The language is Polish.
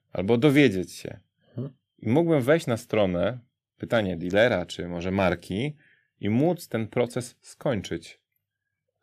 Albo dowiedzieć się. Mhm. I mógłbym wejść na stronę, pytanie dealera, czy może marki i móc ten proces skończyć.